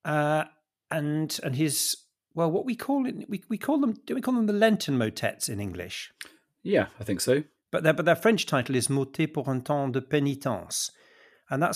and and his well, what we call it we, we call them do we call them the Lenten motets in English? Yeah, I think so. But, but their French title is Moté pour un temps de penitence and that's